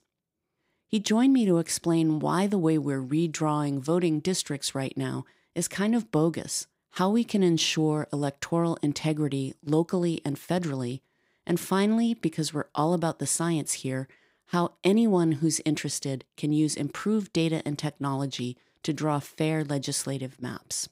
He joined me to explain why the way we're redrawing voting districts right now is kind of bogus, how we can ensure electoral integrity locally and federally, and finally, because we're all about the science here, how anyone who's interested can use improved data and technology to draw fair legislative maps.